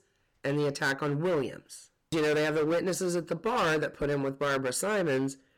and the attack on williams. you know they have the witnesses at the bar that put him with barbara simons